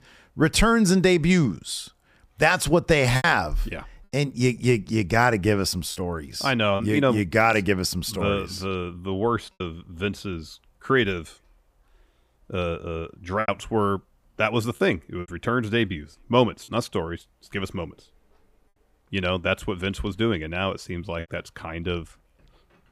returns and debuts that's what they have yeah and you you, you got to give us some stories i know you, you, know, you got to give us some stories the, the, the worst of vince's creative uh, uh droughts were that was the thing it was returns debuts moments not stories just give us moments you know that's what vince was doing and now it seems like that's kind of